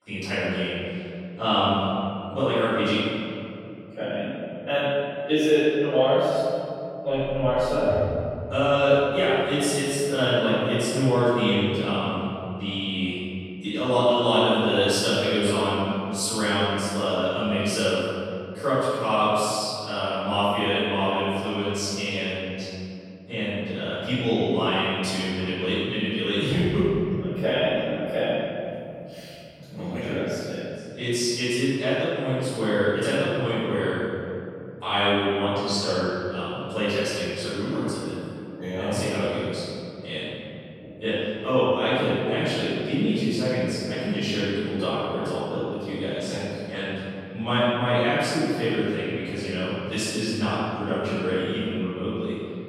the entire game, um, but like RPG. Okay, and is it noir? Like noir set. Uh, yeah, it's it's uh, like it's noir themed. Um the it, a lot a lot of the stuff that goes on surrounds uh, a mix of corrupt cops, uh mafia and mob influence and and uh people lying to manipulate manipulate you. okay. Okay. Interesting. Like it. It's it's it, at the points where it's at the point where I would want to start um playtesting certain Ooh. parts of it. Yeah. and see how it goes. And yeah. Oh, I could actually give me 2 seconds. I can just share the Google Doc where it's all built with you guys. Nice. And my my absolute favorite thing because, you know, this is not production ready even remotely.